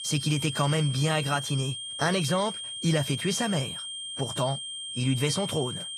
c'est qu'il était quand même bien gratiné. Un exemple, il a fait tuer sa mère. Pourtant, il lui devait son trône.